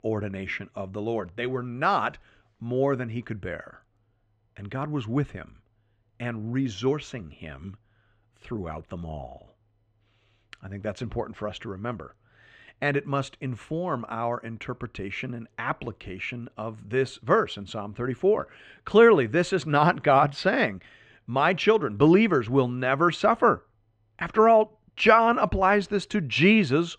ordination of the Lord. They were not more than he could bear. And God was with him and resourcing him throughout them all. I think that's important for us to remember. And it must inform our interpretation and application of this verse in Psalm 34. Clearly, this is not God saying, My children, believers, will never suffer. After all, John applies this to Jesus